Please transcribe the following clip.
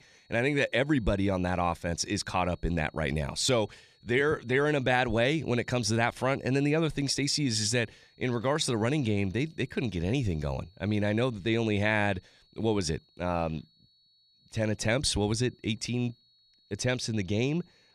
And I think that everybody on that offense is caught up in that right now. So they're they're in a bad way when it comes to that front. And then the other thing, Stacey, is is that in regards to the running game, they they couldn't get anything going. I mean, I know that they only had what was it, um, ten attempts? What was it, eighteen attempts in the game?